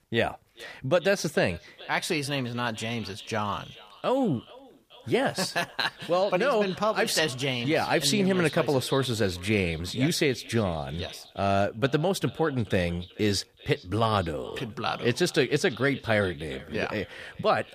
Yeah. But that's the thing. Actually, his name is not James, it's John. Oh, yes. Well, but no. has been published s- as James. Yeah, I've seen him in a couple places. of sources as James. Yeah. You say it's John. Yes. Uh, but the most important thing is Pitblado. Blado. Pitt Blado. It's, just a, it's a great pirate name. Yeah. Yeah. But,